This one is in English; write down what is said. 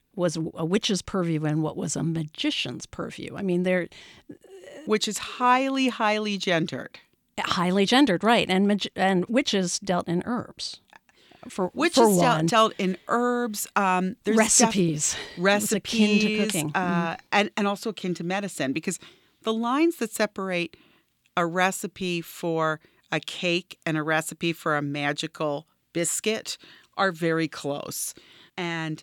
Was a witch's purview, and what was a magician's purview? I mean, they're... Uh, which is highly, highly gendered, highly gendered, right? And mag- and witches dealt in herbs. For which Witches for one. De- dealt in herbs, um, recipes, stuff, recipes, it was akin to cooking. Uh, mm-hmm. and and also akin to medicine, because the lines that separate a recipe for a cake and a recipe for a magical biscuit. Are very close. And